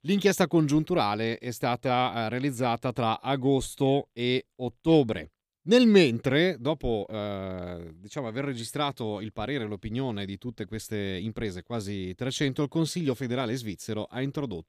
L'inchiesta congiunturale è stata realizzata tra agosto e ottobre. Nel mentre, dopo eh, diciamo, aver registrato il parere e l'opinione di tutte queste imprese, quasi 300, il Consiglio federale svizzero ha